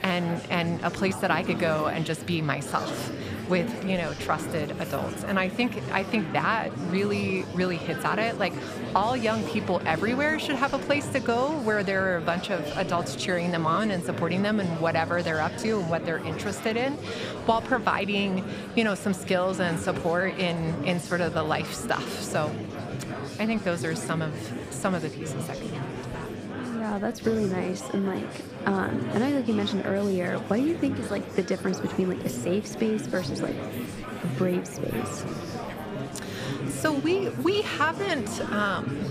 and, and a place that i could go and just be myself with you know trusted adults and i think i think that really really hits at it like all young people everywhere should have a place to go where there are a bunch of adults cheering them on and supporting them and whatever they're up to and what they're interested in while providing you know some skills and support in in sort of the life stuff so i think those are some of some of the pieces that contribute to that oh yeah that's really nice and like um and i know like you mentioned earlier what do you think is like the difference between like a safe space versus like a brave space so we we haven't um,